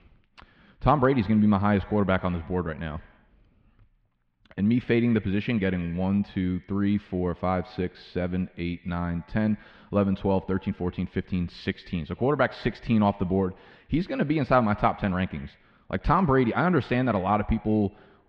Tom Brady's gonna be my highest quarterback on this board right now and me fading the position getting 1 2 3 4 5 6 7 8 9 10 11 12 13 14 15 16 so quarterback 16 off the board he's going to be inside my top 10 rankings like tom brady I understand that a lot of people